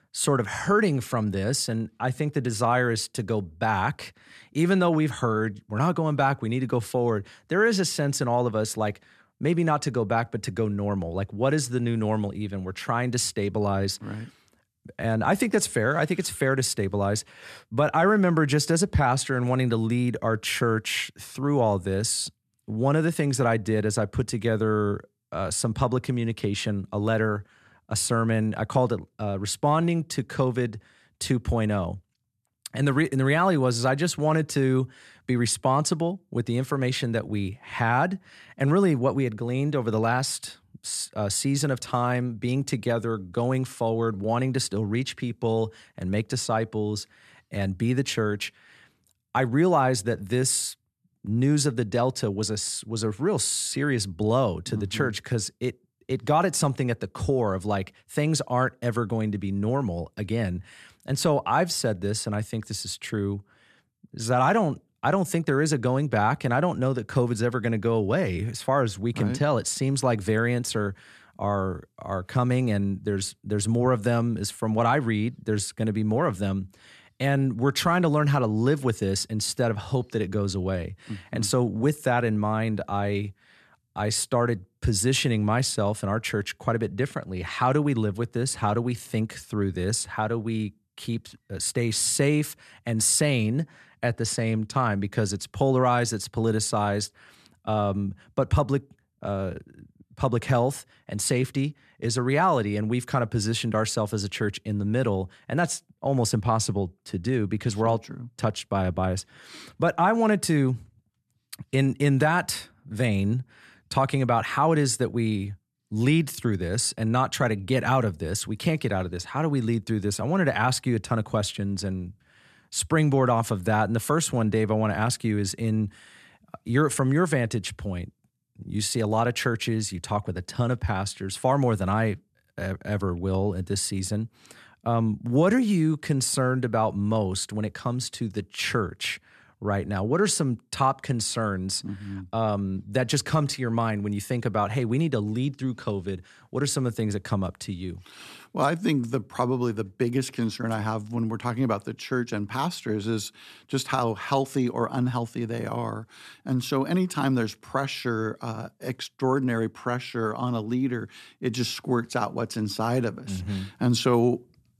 sort of hurting from this. And I think the desire is to go back, even though we've heard we're not going back, we need to go forward. There is a sense in all of us like, maybe not to go back, but to go normal. Like, what is the new normal even? We're trying to stabilize. Right and i think that's fair i think it's fair to stabilize but i remember just as a pastor and wanting to lead our church through all this one of the things that i did is i put together uh, some public communication a letter a sermon i called it uh, responding to covid 2.0 and the, re- and the reality was is i just wanted to be responsible with the information that we had and really what we had gleaned over the last a season of time being together going forward wanting to still reach people and make disciples and be the church i realized that this news of the delta was a was a real serious blow to mm-hmm. the church because it it got at something at the core of like things aren't ever going to be normal again and so i've said this and i think this is true is that i don't I don't think there is a going back, and I don't know that COVID's ever going to go away. As far as we can right. tell, it seems like variants are, are are coming, and there's there's more of them. Is from what I read, there's going to be more of them, and we're trying to learn how to live with this instead of hope that it goes away. Mm-hmm. And so, with that in mind, I I started positioning myself and our church quite a bit differently. How do we live with this? How do we think through this? How do we keep uh, stay safe and sane? At the same time, because it's polarized, it's politicized, um, but public uh, public health and safety is a reality, and we've kind of positioned ourselves as a church in the middle, and that's almost impossible to do because we're all True. touched by a bias. But I wanted to, in in that vein, talking about how it is that we lead through this and not try to get out of this. We can't get out of this. How do we lead through this? I wanted to ask you a ton of questions and springboard off of that and the first one dave i want to ask you is in your from your vantage point you see a lot of churches you talk with a ton of pastors far more than i ever will at this season um, what are you concerned about most when it comes to the church Right now, what are some top concerns mm-hmm. um, that just come to your mind when you think about, hey, we need to lead through COVID. What are some of the things that come up to you? Well, I think the probably the biggest concern I have when we're talking about the church and pastors is just how healthy or unhealthy they are, and so anytime there's pressure, uh, extraordinary pressure on a leader, it just squirts out what's inside of us mm-hmm. and so